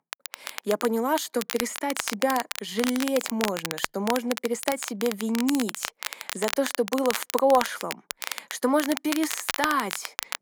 Я поняла, что перестать себя жалеть можно, что можно перестать себя винить за то, что было в прошлом, что можно перестать